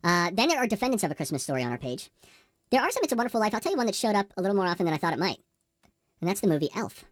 uh, then there are defendants of a Christmas story on our page. There are some. It's a Wonderful Life. I'll tell you one that showed up a little more often than I thought it might, and that's the movie Elf.